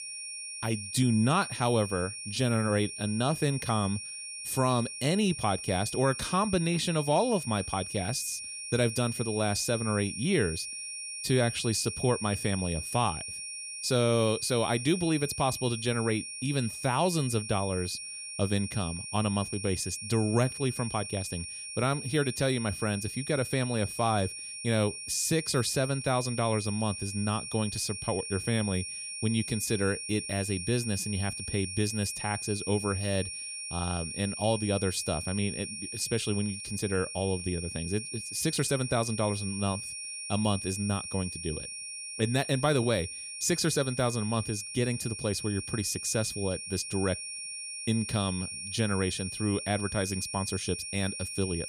I do not however generate enough income from any podcast or a combination of all of my podcasts that I've done for the last 7 or 8 years to actually support my family of 5. So so I do believe it's possible to generate even thousands of dollars of income on a monthly basis directly from podcasting, but I'm here to tell you, my friends, if you've got a family of five, you know six or seven thousand dollars a month is not going to support your family when you consider it as a business and you have to pay business taxes, overhead, um, and all the other stuff. I mean, it, especially when you consider all of the other things, it, it's six or seven thousand dollars a month. A month is not going to do it. And that, and by the way, six or seven thousand a month is getting to the place where you're pretty successful at this direct income generation through advertising sponsorships and